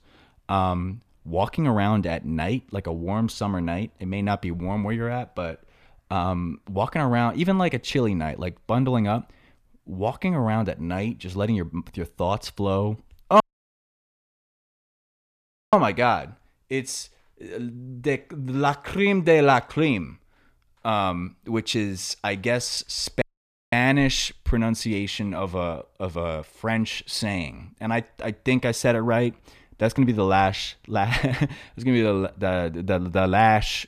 um walking around at night like a warm summer night it may not be warm where you're at but um walking around even like a chilly night like bundling up walking around at night just letting your your thoughts flow oh my god it's de la creme de la creme um which is i guess spanish pronunciation of a of a french saying and i i think i said it right that's gonna be the last, It's gonna be the the the, the lash